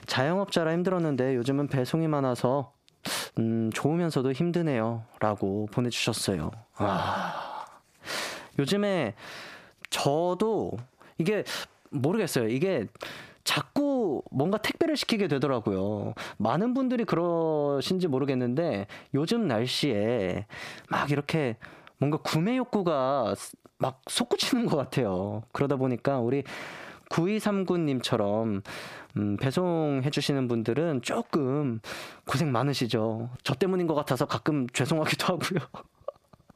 자영업자라 힘들었는데 요즘은 배송이 많아서 음, 좋으면서도 힘드네요라고 보내 주셨어요. 아. 요즘에 저도 이게 모르겠어요. 이게 자꾸 뭔가 택배를 시키게 되더라고요. 많은 분들이 그러신지 모르겠는데 요즘 날씨에 막 이렇게 뭔가 구매 욕구가 막, 속고치는것 같아요. 그러다 보니까, 우리, 923군님처럼, 음, 배송해주시는 분들은 조금 고생 많으시죠. 저 때문인 것 같아서 가끔 죄송하기도 하고요.